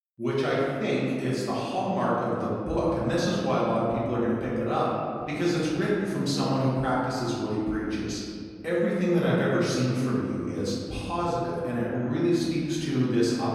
which i think it's the hallmark of the book and this is why a lot of people are going to pick it up because it's written from someone who practices what he preaches Everything that I've ever seen from you is positive, and it really speaks to this